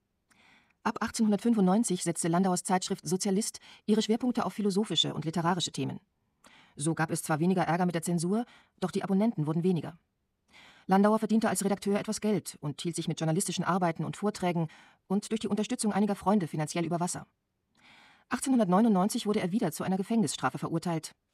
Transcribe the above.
Ab 1895 setzte Landauers Zeitschrift Sozialist ihre Schwerpunkte auf philosophische und literarische Themen. So gab es zwar weniger Ärger mit der Zensur, doch die Abonnenten wurden weniger. Landauer verdiente als Redakteur etwas Geld und hielt sich mit journalistischen Arbeiten und Vorträgen und durch die Unterstützung einiger Freunde finanziell über Wasser. 1899 wurde er wieder zu einer Gefängnisstrafe verurteilt,